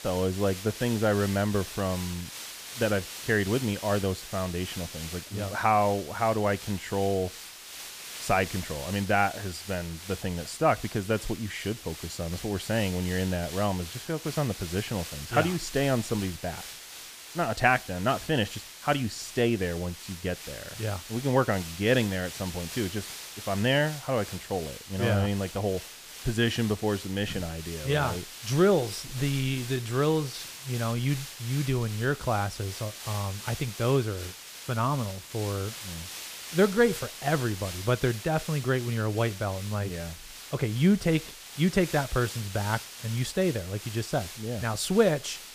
though. Is like the things I remember from that I've carried with me are those foundational things. Like, yep. how, how do I control side control? I mean, that has been the thing that stuck because that's what you should focus on. That's what we're saying when you're in that realm is just focus on the positional things. How yeah. do you stay on somebody's back? Not attack them, not finish. Just how do you stay there once you get there? Yeah. We can work on getting there at some point, too. It's just if I'm there, how do I control it? You know yeah. what I mean? Like the whole position before submission idea right? yeah drills the the drills you know you you do in your classes um i think those are phenomenal for mm. they're great for everybody but they're definitely great when you're a white belt and like yeah. okay you take you take that person's back and you stay there like you just said yeah now switch